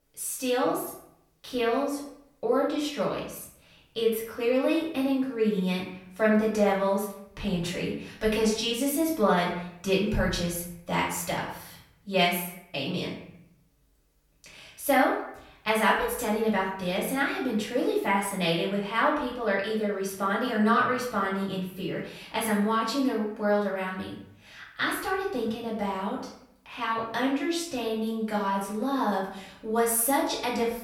steals, kills, or destroys, it's clearly an ingredient from the devil's pantry because Jesus' blood didn't purchase that stuff. Yes, amen. So, as I've been studying about this, and I have been truly fascinated with how people are either responding or not responding in fear as I'm watching the world around me, I started thinking about how understanding God's love was such a